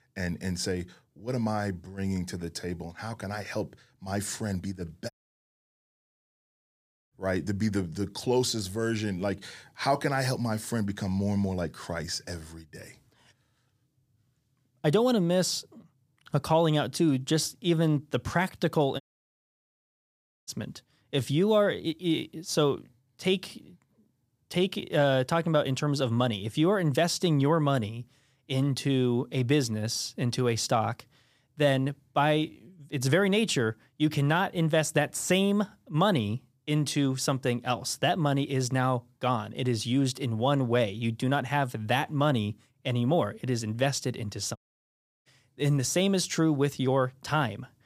and and say what am I bringing to the table, and how can I help my friend be the best mm. right? To be the, the closest version, like how can I help my friend become more and more like Christ every day? I don't want to miss. A calling out to just even the practical implication investment. If you are, so take, take uh, talking about in terms of money. If you are investing your money into a business, into a stock, then by its very nature, you cannot invest that same money into something else. That money is now gone, it is used in one way. You do not have that money anymore, it is invested into something. Mm-hmm and the same is true with your time